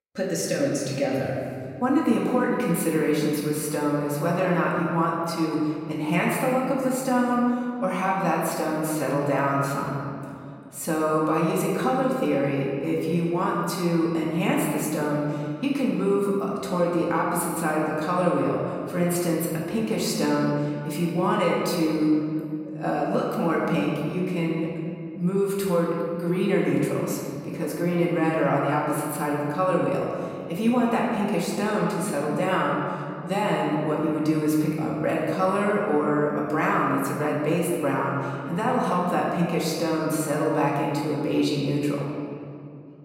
put the stones together one of the important considerations with stone is whether or not you want to enhance the look of the stone or have that stone settle down some. So by using color theory, if you want to enhance the stone, you can move toward the opposite side of the color wheel. For instance, a pinkish stone, if you want it to uh, look more pink, you can Move toward greener neutrals because green and red are on the opposite side of the color wheel. If you want that pinkish stone to settle down, then what you would do is pick a red color or a brown that's a red based brown, and that'll help that pinkish stone settle back into a beigey neutral.